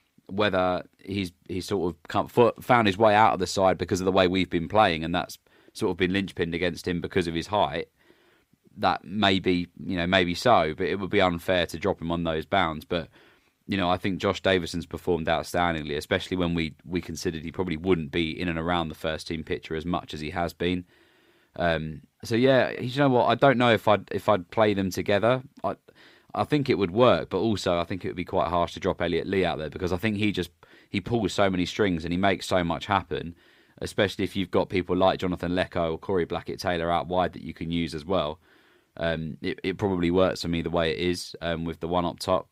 Whether he's he's sort of found his way out of the side because of the way we've been playing, and that's sort of been linchpinned against him because of his height. That maybe you know maybe so, but it would be unfair to drop him on those bounds, but. You know, I think Josh Davison's performed outstandingly, especially when we we considered he probably wouldn't be in and around the first team pitcher as much as he has been. Um, so yeah, you know what? I don't know if I'd if I'd play them together. I I think it would work, but also I think it would be quite harsh to drop Elliot Lee out there because I think he just he pulls so many strings and he makes so much happen, especially if you've got people like Jonathan Lecko or Corey Blackett Taylor out wide that you can use as well. Um, it, it probably works for me the way it is um, with the one up top,